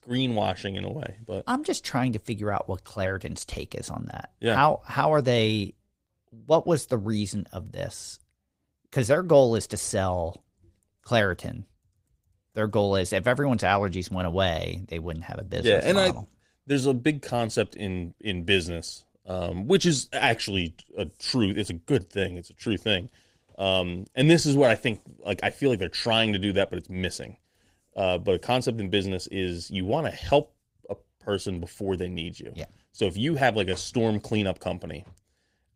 greenwashing in a way. but I'm just trying to figure out what Claritin's take is on that. Yeah. How, how are they what was the reason of this? Because their goal is to sell claritin. Their goal is if everyone's allergies went away, they wouldn't have a business yeah, and I, There's a big concept in in business, um, which is actually a true – it's a good thing. It's a true thing. Um, and this is what I think – like I feel like they're trying to do that, but it's missing. Uh, but a concept in business is you want to help a person before they need you. Yeah. So if you have like a storm cleanup company